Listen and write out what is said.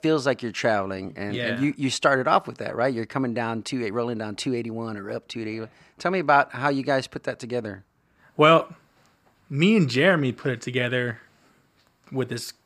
like you're traveling. And, yeah. and you you started off with that, right? You're coming down to a, rolling down 281 or up 281. Tell me about how you guys put that together. Well, me and Jeremy put it together with this